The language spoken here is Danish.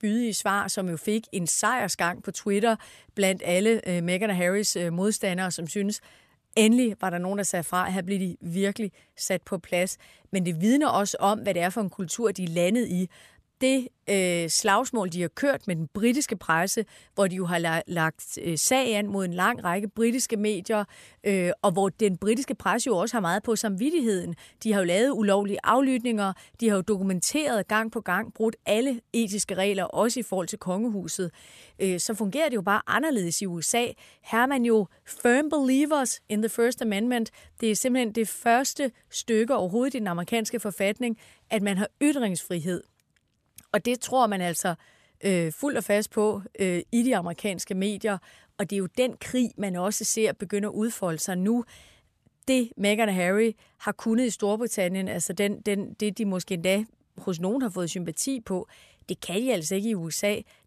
svar, som jo fik en sejrsgang på Twitter, blandt alle øh, Meghan og Harrys, øh, modstandere, som synes, endelig var der nogen, der sagde fra, at her blev de virkelig sat på plads. Men det vidner også om, hvad det er for en kultur, de landet i, det øh, slagsmål, de har kørt med den britiske presse, hvor de jo har la- lagt sag an mod en lang række britiske medier, øh, og hvor den britiske presse jo også har meget på samvittigheden. De har jo lavet ulovlige aflytninger, de har jo dokumenteret gang på gang, brugt alle etiske regler, også i forhold til kongehuset. Øh, så fungerer det jo bare anderledes i USA. Her er man jo firm believers in the First Amendment. Det er simpelthen det første stykke overhovedet i den amerikanske forfatning, at man har ytringsfrihed. Og det tror man altså øh, fuldt og fast på øh, i de amerikanske medier. Og det er jo den krig, man også ser begynde at udfolde sig nu. Det, Meghan og Harry har kunnet i Storbritannien, altså den, den, det, de måske endda hos nogen har fået sympati på. Det kan de altså ikke i USA.